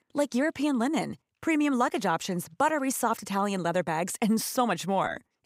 like European linen, premium luggage options, buttery soft Italian leather bags, and so much more.